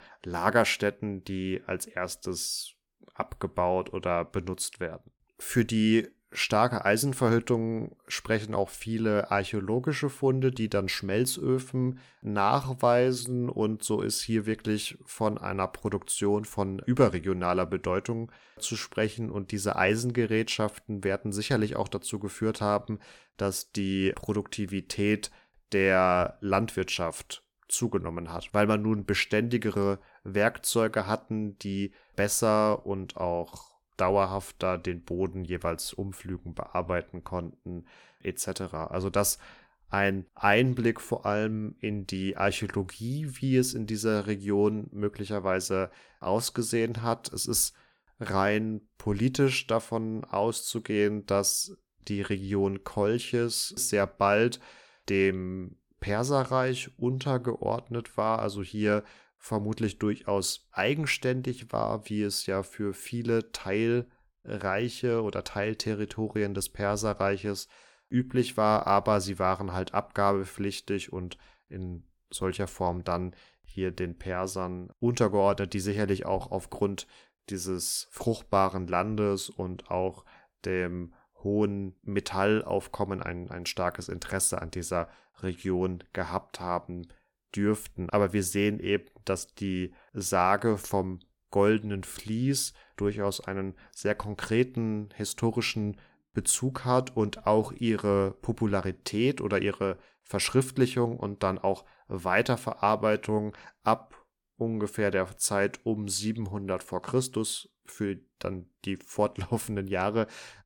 Lagerstätten, die als erstes abgebaut oder benutzt werden. Für die starke Eisenverhüttung sprechen auch viele archäologische Funde, die dann Schmelzöfen nachweisen und so ist hier wirklich von einer Produktion von überregionaler Bedeutung zu sprechen und diese Eisengerätschaften werden sicherlich auch dazu geführt haben, dass die Produktivität der Landwirtschaft zugenommen hat, weil man nun beständigere Werkzeuge hatten, die besser und auch dauerhafter den Boden jeweils umflügen, bearbeiten konnten etc. Also das ein Einblick vor allem in die Archäologie, wie es in dieser Region möglicherweise ausgesehen hat. Es ist rein politisch davon auszugehen, dass die Region Kolches sehr bald dem Perserreich untergeordnet war, also hier vermutlich durchaus eigenständig war, wie es ja für viele Teilreiche oder Teilterritorien des Perserreiches üblich war, aber sie waren halt abgabepflichtig und in solcher Form dann hier den Persern untergeordnet, die sicherlich auch aufgrund dieses fruchtbaren Landes und auch dem hohen Metallaufkommen ein, ein starkes Interesse an dieser Region gehabt haben, dürften. Aber wir sehen eben, dass die Sage vom Goldenen Fließ durchaus einen sehr konkreten historischen Bezug hat und auch ihre Popularität oder ihre Verschriftlichung und dann auch Weiterverarbeitung ab. Ungefähr der Zeit um 700 vor Christus für dann die fortlaufenden Jahre